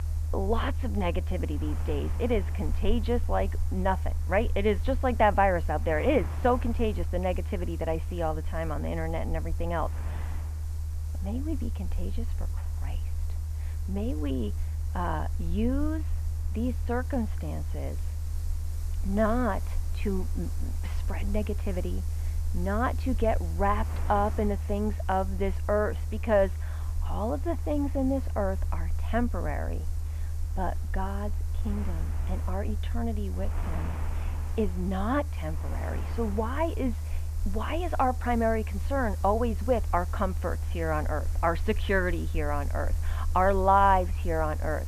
lots of negativity these days. It is contagious like nothing, right? It is just like that virus out there. It is so contagious the negativity that I see all the time on the internet and everything else. May we be contagious for Christ. May we uh, use these circumstances not to m- spread negativity, not to get wrapped up in the things of this earth, because all of the things in this earth are temporary. But God's kingdom and our eternity with Him is not temporary. So, why is why is our primary concern always with our comforts here on earth, our security here on earth, our lives here on